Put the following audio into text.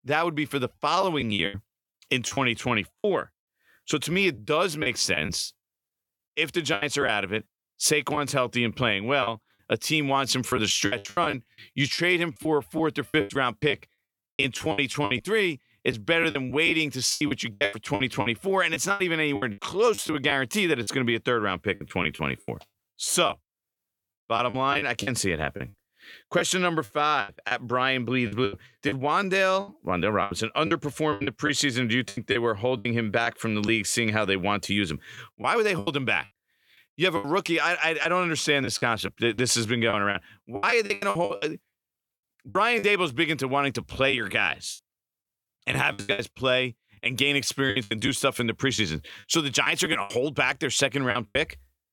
that would be for the following year in 2024 so to me it does make sense if the giants are out of it Saquon's healthy and playing well a team wants him for the stretch run you trade him for a fourth or fifth round pick in 2023 it's better than waiting to see what you get for 2024 and it's not even anywhere close to a guarantee that it's going to be a third round pick in 2024 so bottom line i can see it happening question number five at brian bleeds blue did wondell wondell robinson underperform in the preseason do you think they were holding him back from the league seeing how they want to use him why would they hold him back you have a rookie. I, I I don't understand this concept. This has been going around. Why are they going to hold? Brian Dable's big into wanting to play your guys and have his guys play and gain experience and do stuff in the preseason. So the Giants are going to hold back their second round pick.